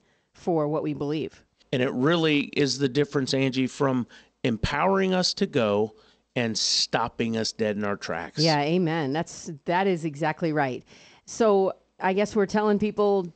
for what we believe and it really is the difference angie from empowering us to go and stopping us dead in our tracks yeah amen that's that is exactly right so i guess we're telling people